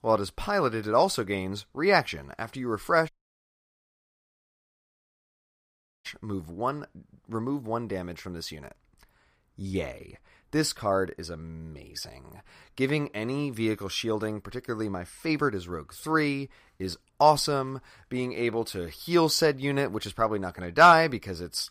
while it is piloted it also gains reaction after you refresh move one remove one damage from this unit Yay! This card is amazing. Giving any vehicle shielding, particularly my favorite, is Rogue Three, is awesome. Being able to heal said unit, which is probably not going to die because it's